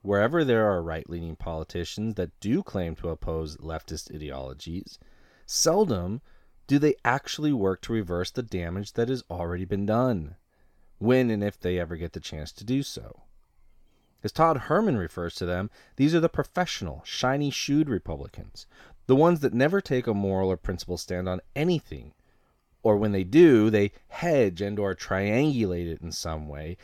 wherever there are right leaning politicians that do claim to oppose leftist ideologies, seldom do they actually work to reverse the damage that has already been done, when and if they ever get the chance to do so. As Todd Herman refers to them, these are the professional shiny-shoed Republicans, the ones that never take a moral or principled stand on anything, or when they do, they hedge and or triangulate it in some way,